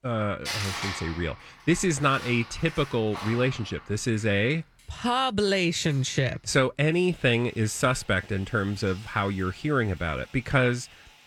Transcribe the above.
uh, I shouldn't say real, this is not a typical relationship. This is a pub relationship. So anything is suspect in terms of how you're hearing about it because